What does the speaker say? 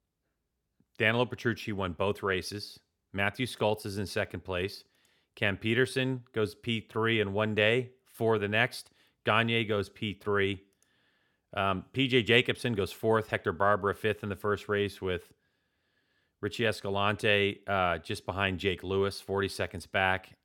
Danilo Petrucci won both races. Matthew Skults is in second place. Cam Peterson goes P3 in one day for the next. Gagne goes P3. Um, PJ Jacobson goes fourth. Hector Barbera fifth in the first race with. Richie Escalante uh, just behind Jake Lewis, forty seconds back,